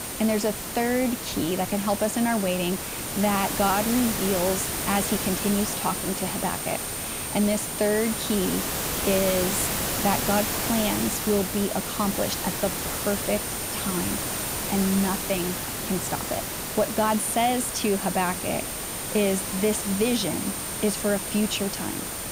And there's a third key that can help us in our waiting that God reveals as he continues talking to Habakkuk. And this third key is. That God's plans will be accomplished at the perfect time and nothing can stop it. What God says to Habakkuk is this vision is for a future time.